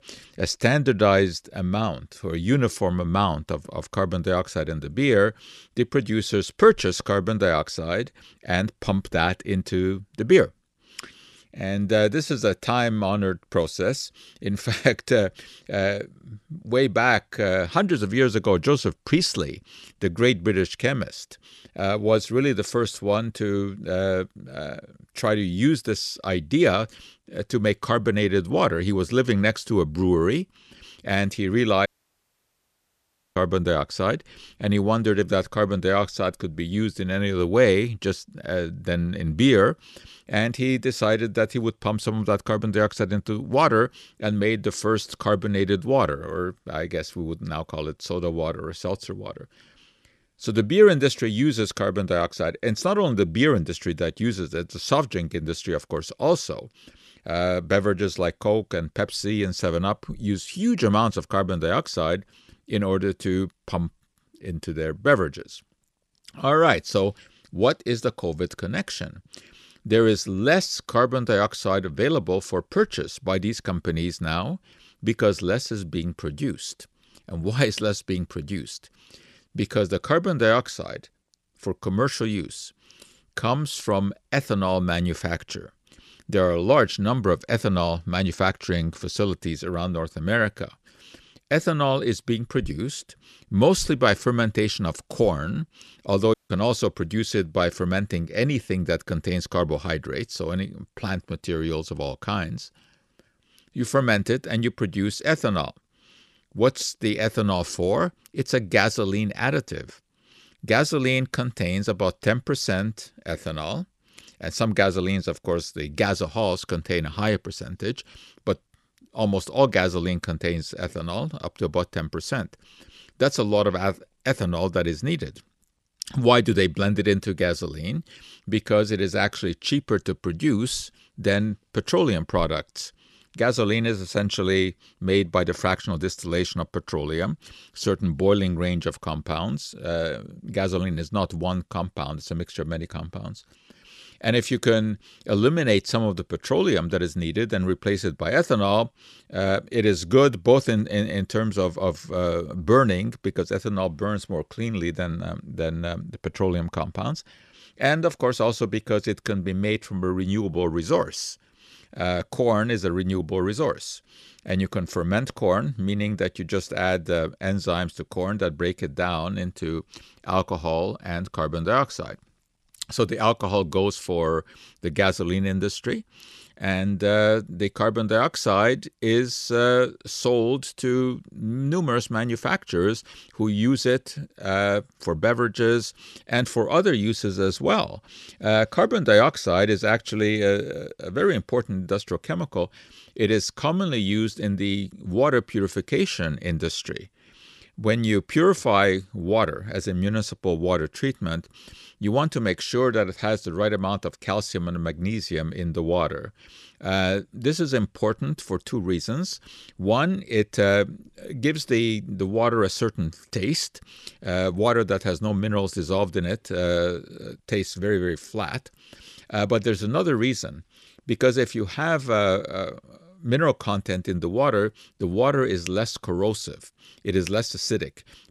a standardized amount or a uniform amount of, of carbon dioxide in the beer, the producers purchase carbon dioxide and pump that into the beer and uh, this is a time-honored process in fact uh, uh, way back uh, hundreds of years ago joseph priestley the great british chemist uh, was really the first one to uh, uh, try to use this idea uh, to make carbonated water he was living next to a brewery and he realized carbon dioxide and he wondered if that carbon dioxide could be used in any other way just uh, than in beer and he decided that he would pump some of that carbon dioxide into water and made the first carbonated water, or I guess we would now call it soda water or seltzer water. So the beer industry uses carbon dioxide. And it's not only the beer industry that uses it, the soft drink industry, of course, also. Uh, beverages like Coke and Pepsi and 7UP use huge amounts of carbon dioxide in order to pump into their beverages. All right, so what is the COVID connection? There is less carbon dioxide available for purchase by these companies now because less is being produced. And why is less being produced? Because the carbon dioxide for commercial use comes from ethanol manufacture. There are a large number of ethanol manufacturing facilities around North America. Ethanol is being produced mostly by fermentation of corn although can also produce it by fermenting anything that contains carbohydrates so any plant materials of all kinds you ferment it and you produce ethanol what's the ethanol for it's a gasoline additive gasoline contains about 10% ethanol and some gasolines of course the gasohol's contain a higher percentage Almost all gasoline contains ethanol, up to about 10%. That's a lot of eth- ethanol that is needed. Why do they blend it into gasoline? Because it is actually cheaper to produce than petroleum products. Gasoline is essentially made by the fractional distillation of petroleum, certain boiling range of compounds. Uh, gasoline is not one compound, it's a mixture of many compounds. And if you can eliminate some of the petroleum that is needed and replace it by ethanol, uh, it is good both in, in, in terms of, of uh, burning, because ethanol burns more cleanly than, um, than um, the petroleum compounds. And of course, also because it can be made from a renewable resource. Uh, corn is a renewable resource. And you can ferment corn, meaning that you just add uh, enzymes to corn that break it down into alcohol and carbon dioxide. So, the alcohol goes for the gasoline industry, and uh, the carbon dioxide is uh, sold to numerous manufacturers who use it uh, for beverages and for other uses as well. Uh, carbon dioxide is actually a, a very important industrial chemical. It is commonly used in the water purification industry. When you purify water as a municipal water treatment, you want to make sure that it has the right amount of calcium and magnesium in the water. Uh, this is important for two reasons. One, it uh, gives the, the water a certain taste. Uh, water that has no minerals dissolved in it uh, tastes very, very flat. Uh, but there's another reason because if you have. A, a, Mineral content in the water, the water is less corrosive. It is less acidic.